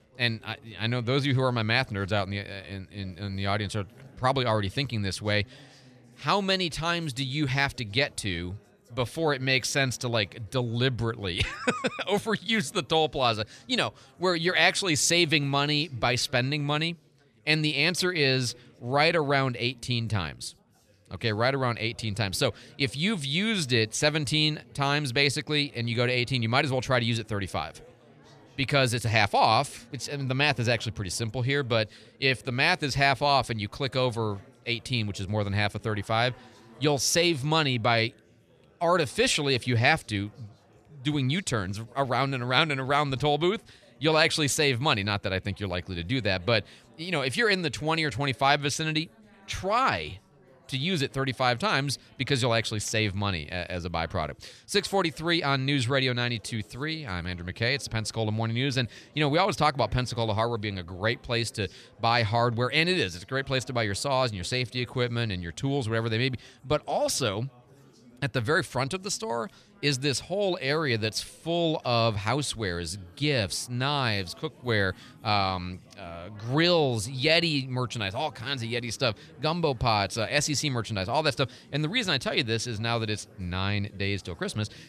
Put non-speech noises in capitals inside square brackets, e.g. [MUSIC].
and I, I know those of you who are my math nerds out in the in, in in the audience are probably already thinking this way, how many times do you have to get to before it makes sense to like deliberately [LAUGHS] overuse the toll plaza? You know, where you're actually saving money by spending money, and the answer is right around eighteen times okay right around 18 times so if you've used it 17 times basically and you go to 18 you might as well try to use it 35 because it's a half off I And mean, the math is actually pretty simple here but if the math is half off and you click over 18 which is more than half of 35 you'll save money by artificially if you have to doing u-turns around and around and around the toll booth you'll actually save money not that i think you're likely to do that but you know if you're in the 20 or 25 vicinity try to use it 35 times because you'll actually save money as a byproduct. 643 on News Radio 923. I'm Andrew McKay. It's the Pensacola Morning News and you know, we always talk about Pensacola hardware being a great place to buy hardware and it is. It's a great place to buy your saws and your safety equipment and your tools whatever they may be. But also at the very front of the store is this whole area that's full of housewares, gifts, knives, cookware, um, uh, grills, Yeti merchandise, all kinds of Yeti stuff, gumbo pots, uh, SEC merchandise, all that stuff. And the reason I tell you this is now that it's nine days till Christmas,